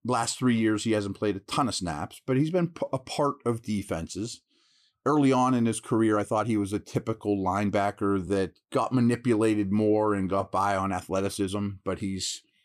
last three years he hasn't played a ton of snaps, but he's been a part of defenses. Early on in his career, I thought he was a typical linebacker that got manipulated more and got by on athleticism. But he's